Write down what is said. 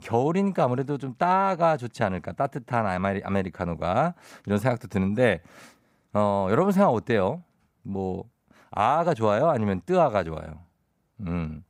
겨울이니까 아무래도 좀 따가 좋지 않을까. 따뜻한 아메리, 아메리카노가. 이런 생각도 드는데, 어, 여러분 생각 어때요? 뭐, 아가 좋아요? 아니면 뜨아가 좋아요? 음,